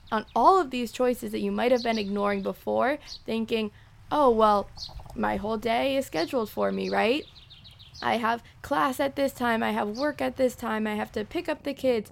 on all of these choices that you might have been ignoring before thinking oh well my whole day is scheduled for me right I have class at this time. I have work at this time. I have to pick up the kids.